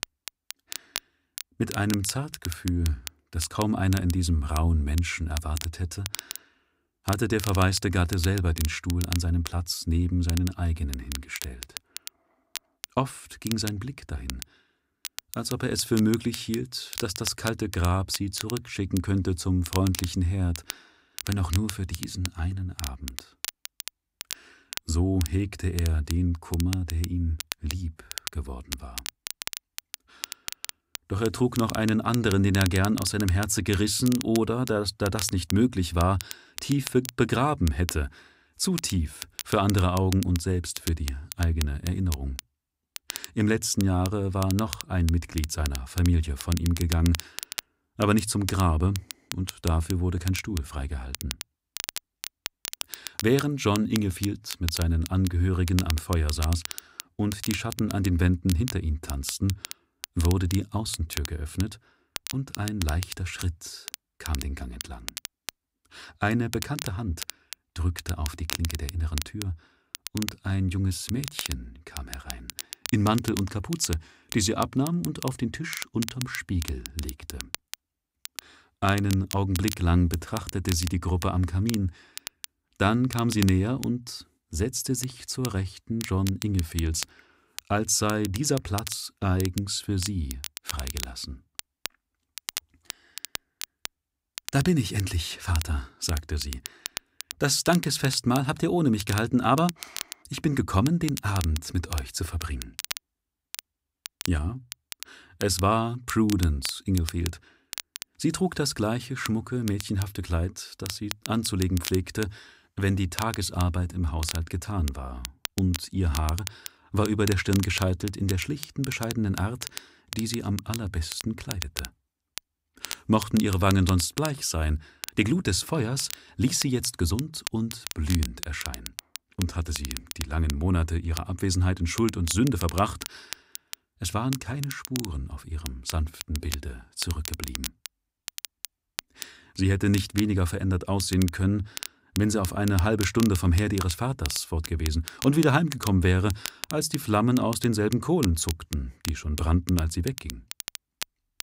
Mit einem Zartgefühl, das kaum einer in diesem rauen Menschen erwartet hätte, hatte der verwaiste Gatte selber den Stuhl an seinem Platz neben seinen eigenen hingestellt. Oft ging sein Blick dahin, als ob er es für möglich hielt, dass das kalte Grab sie zurückschicken könnte zum freundlichen Herd, wenn auch nur für diesen einen Abend. So hegte er den Kummer, der ihm lieb geworden war. Doch er trug noch einen anderen, den er gern aus seinem Herze gerissen oder, da, da das nicht möglich war, tief begraben hätte, zu tief für andere Augen und selbst für die eigene Erinnerung. Im letzten Jahre war noch ein Mitglied seiner Familie von ihm gegangen, aber nicht zum Grabe, und dafür wurde kein Stuhl freigehalten. Während John Ingefield mit seinen Angehörigen am Feuer saß und die Schatten an den Wänden hinter ihm tanzten, wurde die Außentür geöffnet, und ein leichter Schritt kam den Gang entlang. Eine bekannte Hand drückte auf die Klinke der inneren Tür, und ein junges Mädchen kam herein, mantel und kapuze die sie abnahm und auf den tisch unterm spiegel legte einen augenblick lang betrachtete sie die gruppe am kamin dann kam sie näher und setzte sich zur rechten john ingefields als sei dieser platz eigens für sie freigelassen da bin ich endlich vater sagte sie das dankesfestmahl habt ihr ohne mich gehalten aber ich bin gekommen den abend mit euch zu verbringen ja, es war Prudence Inglefield. Sie trug das gleiche schmucke, mädchenhafte Kleid, das sie anzulegen pflegte, wenn die Tagesarbeit im Haushalt getan war, und ihr Haar war über der Stirn gescheitelt in der schlichten, bescheidenen Art, die sie am allerbesten kleidete. Mochten ihre Wangen sonst bleich sein, die Glut des Feuers ließ sie jetzt gesund und blühend erscheinen, und hatte sie die langen Monate ihrer Abwesenheit in Schuld und Sünde verbracht, es waren keine Spuren auf ihrem sanften Bilde zurückgeblieben. Sie hätte nicht weniger verändert aussehen können, wenn sie auf eine halbe Stunde vom Herde ihres Vaters fort gewesen und wieder heimgekommen wäre, als die Flammen aus denselben Kohlen zuckten, die schon brannten, als sie wegging.